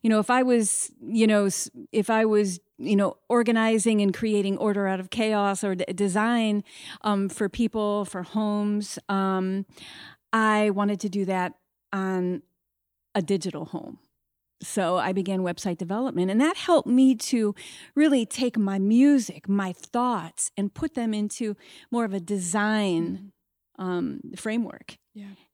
you know if i was you know if i was you know organizing and creating order out of chaos or d- design um, for people for homes um, i wanted to do that on a digital home so i began website development and that helped me to really take my music my thoughts and put them into more of a design mm-hmm. Um, the framework yeah.